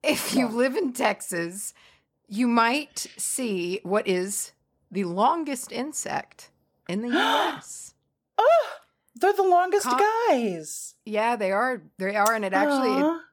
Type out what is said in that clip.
If yeah. you live in Texas, you might see what is the longest insect. In the U.S., oh, they're the longest Com- guys. Yeah, they are. They are, and it actually